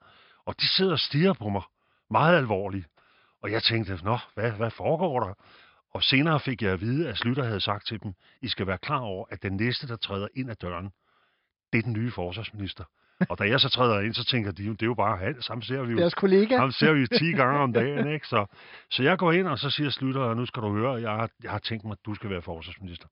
Og de sidder og stirrer på mig, meget alvorligt. Og jeg tænkte, nå, hvad, hvad foregår der og senere fik jeg at vide, at Slytter havde sagt til dem, at I skal være klar over, at den næste, der træder ind ad døren, det er den nye forsvarsminister. Og da jeg så træder ind, så tænker de, at det er jo bare han, samme ser vi jo. ser vi jo 10 gange om dagen, ikke? Så. så, jeg går ind, og så siger Slytter, nu skal du høre, jeg har, jeg har tænkt mig, at du skal være forsvarsminister.